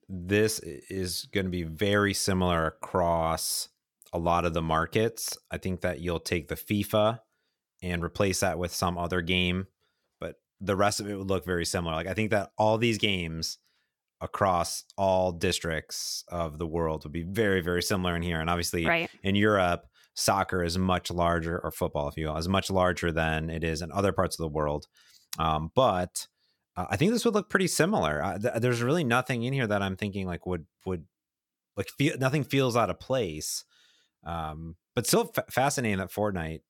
this is going to be very similar across a lot of the markets i think that you'll take the fifa and replace that with some other game but the rest of it would look very similar like i think that all these games across all districts of the world would be very very similar in here and obviously right. in europe soccer is much larger or football if you will is much larger than it is in other parts of the world um, but i think this would look pretty similar there's really nothing in here that i'm thinking like would would like feel nothing feels out of place um but still f- fascinating that fortnite